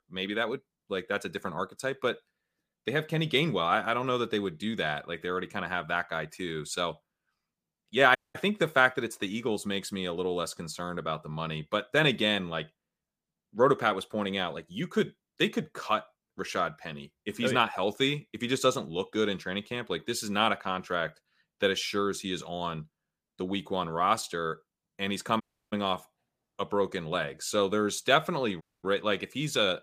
maybe that would like that's a different archetype. But they have Kenny Gainwell. I, I don't know that they would do that. Like they already kind of have that guy too. So yeah, I think the fact that it's the Eagles makes me a little less concerned about the money. But then again, like Rotopat was pointing out, like you could they could cut Rashad Penny if he's not healthy, if he just doesn't look good in training camp. Like this is not a contract that assures he is on the Week One roster, and he's coming off a broken leg. So there's definitely like if he's a,